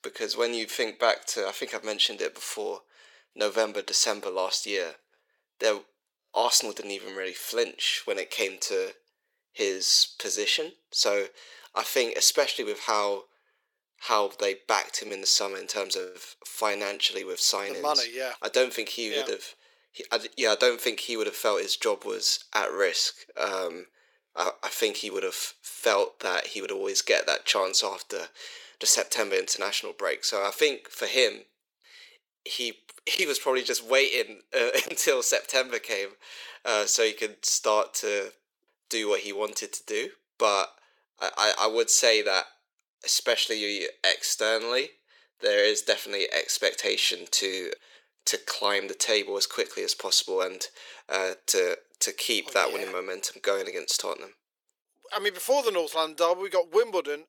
because when you think back to, I think I've mentioned it before. November December last year they Arsenal didn't even really flinch when it came to his position so i think especially with how how they backed him in the summer in terms of financially with signings, i don't think he would have yeah i don't think he yeah. would have yeah, felt his job was at risk um, I, I think he would have felt that he would always get that chance after the september international break so i think for him he he was probably just waiting uh, until September came, uh, so he could start to do what he wanted to do. But I, I, would say that, especially externally, there is definitely expectation to, to climb the table as quickly as possible and uh, to to keep oh, that yeah. winning momentum going against Tottenham. I mean, before the Northland, we got Wimbledon